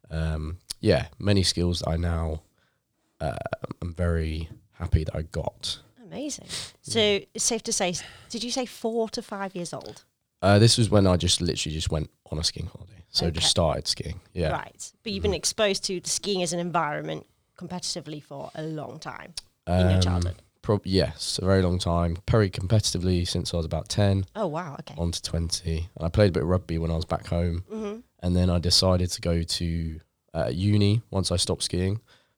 yeah many skills that I now I'm uh, very happy that I got amazing yeah. so it's safe to say did you say four to five years old uh, this was when I just literally just went on a skiing holiday so okay. I just started skiing yeah right but mm-hmm. you've been exposed to skiing as an environment competitively for a long time um, in your childhood prob- yes a very long time very competitively since i was about 10 oh wow okay on to 20 and i played a bit of rugby when i was back home mm-hmm. and then i decided to go to uh, uni once i stopped skiing